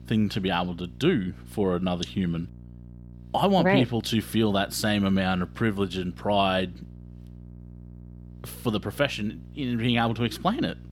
thing to be able to do for another human i want right. people to feel that same amount of privilege and pride for the profession in being able to explain it